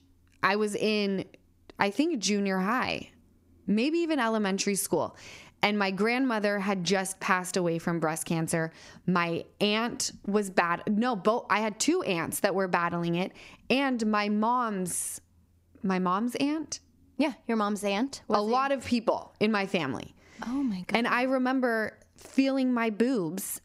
I was in, I think, junior high, maybe even elementary school, and my grandmother had just passed away from breast cancer. My aunt was bad. No, both. I had two aunts that were battling it, and my mom's, my mom's aunt. Yeah, your mom's aunt. Was a it. lot of people in my family. Oh my god! And I remember feeling my boobs.